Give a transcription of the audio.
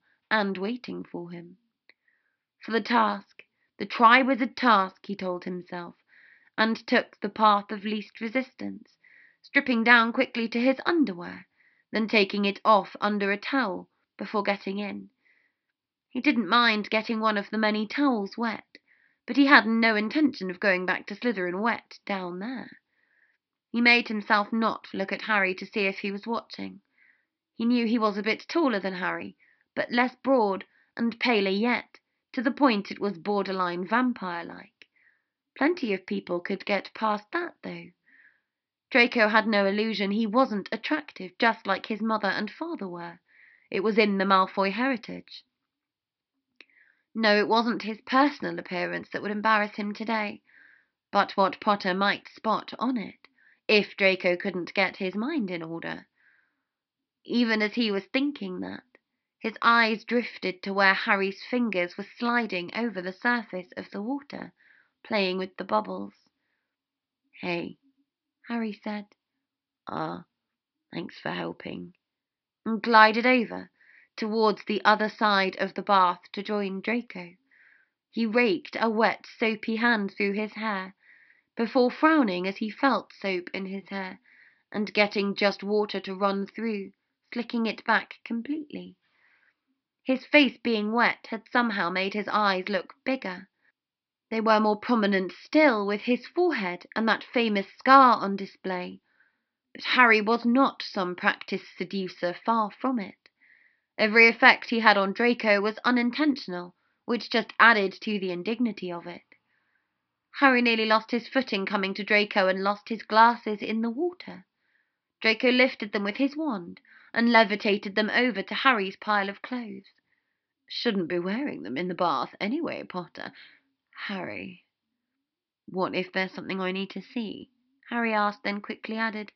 and waiting for him for the task the try was a task he told himself and took the path of least resistance stripping down quickly to his underwear then taking it off under a towel before getting in he didn't mind getting one of the many towels wet but he had no intention of going back to Slytherin wet down there. He made himself not look at Harry to see if he was watching. He knew he was a bit taller than Harry, but less broad and paler yet, to the point it was borderline vampire like. Plenty of people could get past that, though. Draco had no illusion he wasn't attractive, just like his mother and father were. It was in the Malfoy heritage. No, it wasn't his personal appearance that would embarrass him today, but what Potter might spot on it, if Draco couldn't get his mind in order. Even as he was thinking that, his eyes drifted to where Harry's fingers were sliding over the surface of the water, playing with the bubbles. Hey, Harry said. Ah, oh, thanks for helping. And glided over. Towards the other side of the bath to join Draco. He raked a wet, soapy hand through his hair, before frowning as he felt soap in his hair and getting just water to run through, slicking it back completely. His face being wet had somehow made his eyes look bigger. They were more prominent still with his forehead and that famous scar on display. But Harry was not some practised seducer, far from it. Every effect he had on Draco was unintentional, which just added to the indignity of it. Harry nearly lost his footing coming to Draco and lost his glasses in the water. Draco lifted them with his wand and levitated them over to Harry's pile of clothes. Shouldn't be wearing them in the bath anyway, Potter. Harry. What if there's something I need to see? Harry asked, then quickly added,